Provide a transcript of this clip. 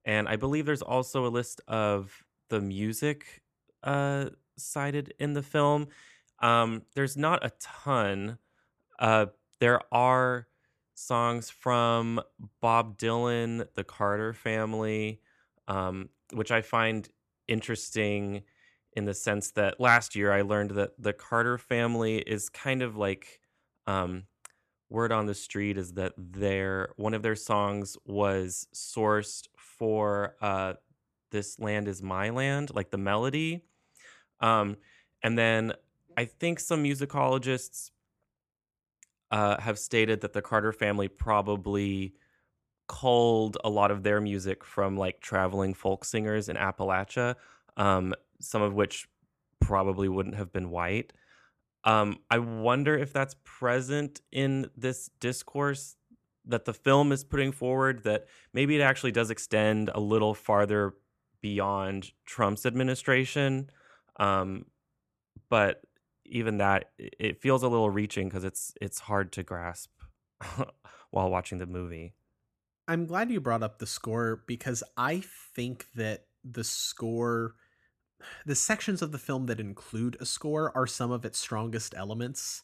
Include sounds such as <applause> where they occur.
and i believe there's also a list of the music uh cited in the film um, there's not a ton. Uh, there are songs from Bob Dylan, The Carter Family, um, which I find interesting in the sense that last year I learned that The Carter Family is kind of like um, word on the street is that their one of their songs was sourced for uh, "This Land Is My Land," like the melody, um, and then. I think some musicologists uh, have stated that the Carter family probably culled a lot of their music from like traveling folk singers in Appalachia, um, some of which probably wouldn't have been white. Um, I wonder if that's present in this discourse that the film is putting forward, that maybe it actually does extend a little farther beyond Trump's administration. Um, but even that, it feels a little reaching because it's it's hard to grasp <laughs> while watching the movie. I'm glad you brought up the score because I think that the score, the sections of the film that include a score, are some of its strongest elements.